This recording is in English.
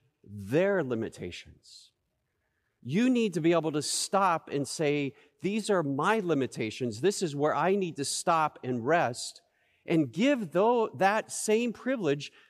their limitations. You need to be able to stop and say, these are my limitations. This is where I need to stop and rest and give that same privilege